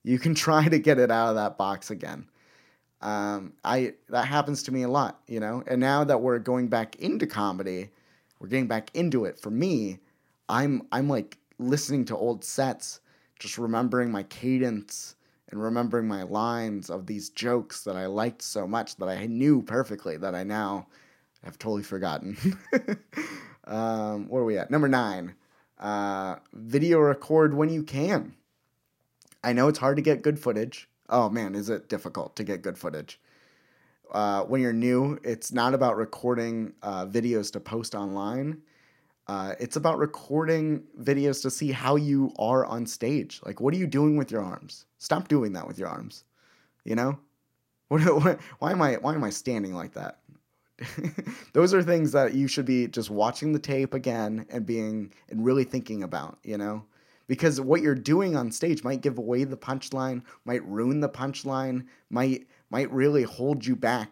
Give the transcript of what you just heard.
you can try to get it out of that box again. Um, I that happens to me a lot, you know. And now that we're going back into comedy, we're getting back into it. For me, I'm I'm like listening to old sets, just remembering my cadence and remembering my lines of these jokes that I liked so much that I knew perfectly that I now have totally forgotten. Um, where are we at? Number nine. Uh, video record when you can. I know it's hard to get good footage. Oh man, is it difficult to get good footage? Uh, when you're new, it's not about recording uh, videos to post online. Uh, it's about recording videos to see how you are on stage. Like, what are you doing with your arms? Stop doing that with your arms. You know, why am I why am I standing like that? those are things that you should be just watching the tape again and being and really thinking about you know because what you're doing on stage might give away the punchline might ruin the punchline might might really hold you